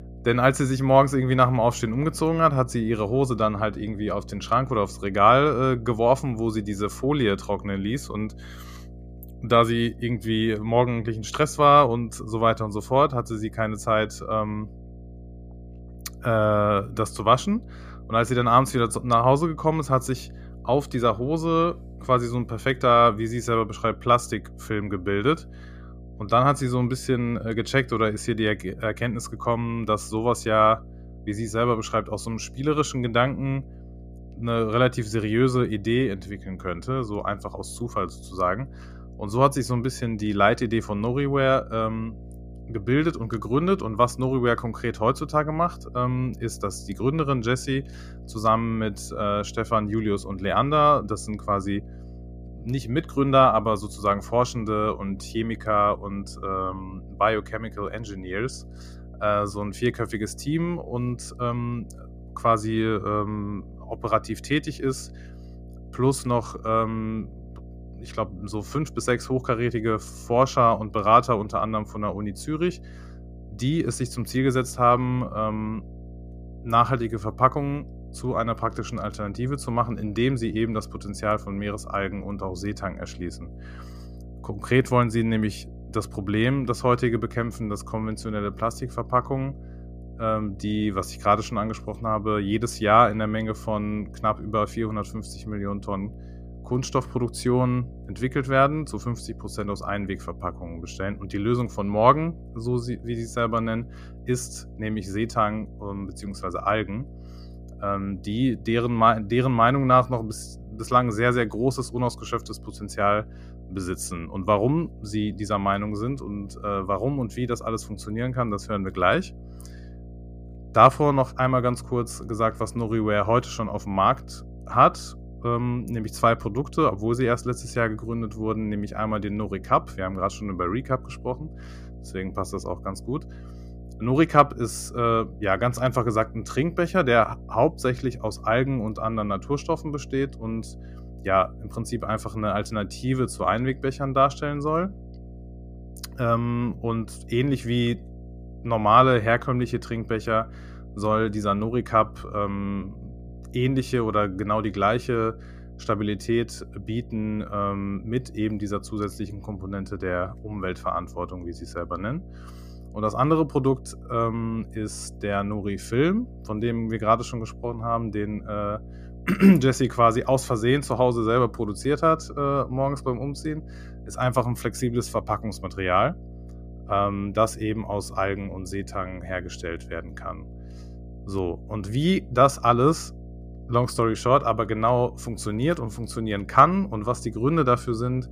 Denn als sie sich morgens irgendwie nach dem Aufstehen umgezogen hat, hat sie ihre Hose dann halt irgendwie auf den Schrank oder aufs Regal äh, geworfen, wo sie diese Folie trocknen ließ. Und da sie irgendwie morgendlich morgendlichen Stress war und so weiter und so fort, hatte sie keine Zeit, ähm, das zu waschen. Und als sie dann abends wieder nach Hause gekommen ist, hat sich auf dieser Hose quasi so ein perfekter, wie sie es selber beschreibt, Plastikfilm gebildet. Und dann hat sie so ein bisschen gecheckt oder ist hier die Erkenntnis gekommen, dass sowas ja, wie sie es selber beschreibt, aus so einem spielerischen Gedanken eine relativ seriöse Idee entwickeln könnte, so einfach aus Zufall sozusagen. Und so hat sich so ein bisschen die Leitidee von Noriware entwickelt. Ähm, Gebildet und gegründet, und was Norway konkret heutzutage macht, ähm, ist, dass die Gründerin Jessie zusammen mit äh, Stefan, Julius und Leander, das sind quasi nicht Mitgründer, aber sozusagen Forschende und Chemiker und ähm, Biochemical Engineers, äh, so ein vierköpfiges Team und ähm, quasi ähm, operativ tätig ist, plus noch. Ähm, ich glaube, so fünf bis sechs hochkarätige Forscher und Berater unter anderem von der Uni Zürich, die es sich zum Ziel gesetzt haben, nachhaltige Verpackungen zu einer praktischen Alternative zu machen, indem sie eben das Potenzial von Meeresalgen und auch Seetang erschließen. Konkret wollen sie nämlich das Problem, das heutige bekämpfen, das konventionelle Plastikverpackungen, die, was ich gerade schon angesprochen habe, jedes Jahr in der Menge von knapp über 450 Millionen Tonnen Kunststoffproduktion entwickelt werden, zu 50 Prozent aus Einwegverpackungen bestellen. Und die Lösung von morgen, so sie, wie sie es selber nennen, ist nämlich Seetang bzw Algen, ähm, die deren, deren Meinung nach noch bis, bislang sehr, sehr großes, unausgeschöpftes Potenzial besitzen. Und warum sie dieser Meinung sind und äh, warum und wie das alles funktionieren kann, das hören wir gleich. Davor noch einmal ganz kurz gesagt, was Noriware heute schon auf dem Markt hat. Ähm, nämlich zwei Produkte, obwohl sie erst letztes Jahr gegründet wurden, nämlich einmal den NoriCup. Wir haben gerade schon über Recap gesprochen, deswegen passt das auch ganz gut. NoriCup ist äh, ja ganz einfach gesagt ein Trinkbecher, der hauptsächlich aus Algen und anderen Naturstoffen besteht und ja im Prinzip einfach eine Alternative zu Einwegbechern darstellen soll. Ähm, und ähnlich wie normale herkömmliche Trinkbecher soll dieser NoriCup. Ähm, ähnliche oder genau die gleiche Stabilität bieten ähm, mit eben dieser zusätzlichen Komponente der Umweltverantwortung, wie Sie es selber nennen. Und das andere Produkt ähm, ist der Nori-Film, von dem wir gerade schon gesprochen haben, den äh, Jesse quasi aus Versehen zu Hause selber produziert hat, äh, morgens beim Umziehen. Ist einfach ein flexibles Verpackungsmaterial, ähm, das eben aus Algen und Seetangen hergestellt werden kann. So, und wie das alles, Long story short, aber genau funktioniert und funktionieren kann und was die Gründe dafür sind,